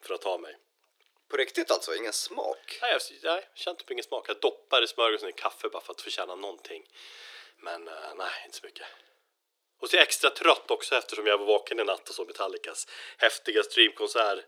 för att ta mig. På riktigt alltså, ingen smak? Nej, jag, jag, jag känner typ ingen smak. Jag doppar i smörgåsen i kaffe bara för att förtjäna någonting. Men nej, inte så mycket. Och så är jag extra trött också eftersom jag var vaken i natt och såg Metallicas häftiga streamkonsert